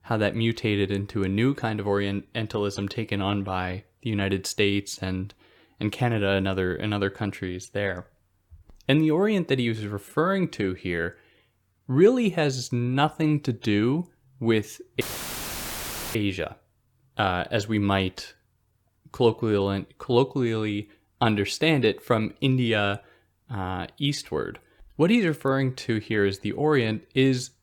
how that mutated into a new kind of Orientalism taken on by the United States and, and Canada and other, and other countries there. And the Orient that he was referring to here. Really has nothing to do with Asia, uh, as we might colloquially, colloquially understand it from India uh, eastward. What he's referring to here as the Orient is